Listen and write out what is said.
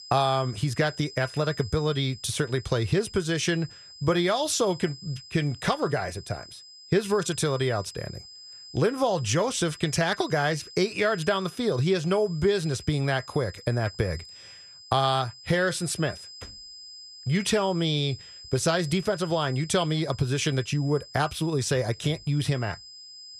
Um, he's got the athletic ability to certainly play his position, but he also can can cover guys at times. His versatility outstanding. Linval Joseph can tackle guys eight yards down the field. He has no business being that quick and that big. Uh, Harrison Smith, you tell me. Besides defensive line, you tell me a position that you would absolutely say I can't use him at.